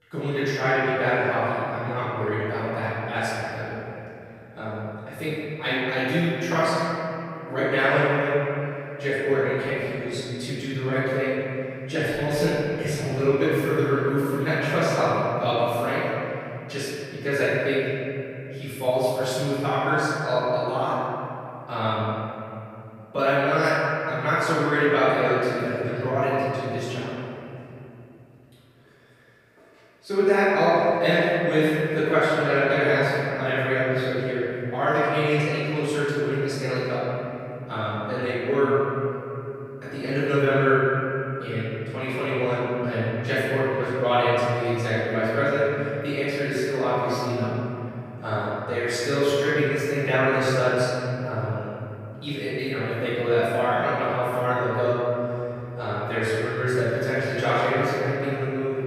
going to try to be bad at hockey. I'm not worried about that aspect of it. Um, I think I, I do trust right now anyway. Jeff Gorton and Kent Hughes to do the right thing. Jeff Molson is a little bit further removed from that trust. I'll be I'll be frank. Just because I think he falls for smooth talkers a, a lot. Um, but I'm not i'm not so worried about the other two that have been brought in to do this job so with that i'll end with the question that i'm going to ask on every episode here are the canadians any closer to winning the stanley cup um, than they were at the end of november in 2021 when jeff gorton was brought in to be the executive vice president the answer is still obviously no um, they're still stripping this thing down to the studs um, even you know if they go that far, I don't know how far they'll go. Um, there are some rumors that potentially Josh Anderson might be on the move.